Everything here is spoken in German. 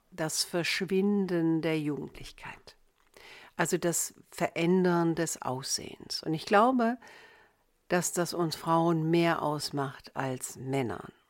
das Verschwinden der Jugendlichkeit. Also das Verändern des Aussehens. Und ich glaube, dass das uns Frauen mehr ausmacht als Männern.